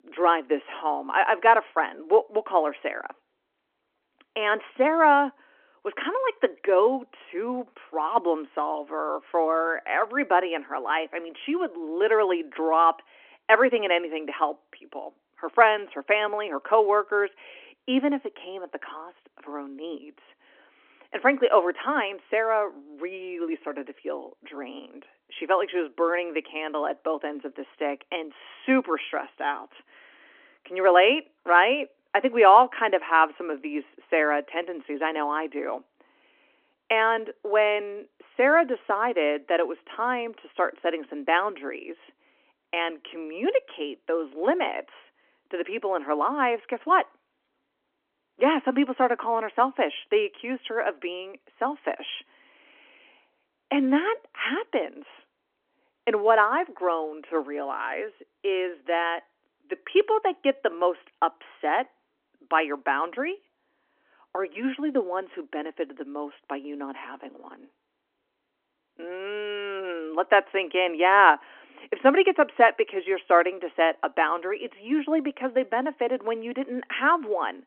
drive this home. I, I've got a friend, we'll, we'll call her Sarah. And Sarah was kind of like the go to problem solver for everybody in her life. I mean, she would literally drop everything and anything to help people, her friends, her family, her coworkers, even if it came at the cost of her own needs. And frankly, over time, Sarah really started to feel drained. She felt like she was burning the candle at both ends of the stick and super stressed out. Can you relate? Right? I think we all kind of have some of these Sarah tendencies. I know I do. And when Sarah decided that it was time to start setting some boundaries and communicate those limits to the people in her lives, guess what? Yeah, some people started calling her selfish. They accused her of being selfish. And that happens. And what I've grown to realize is that the people that get the most upset by your boundary are usually the ones who benefited the most by you not having one. Mm, let that sink in. Yeah. If somebody gets upset because you're starting to set a boundary, it's usually because they benefited when you didn't have one.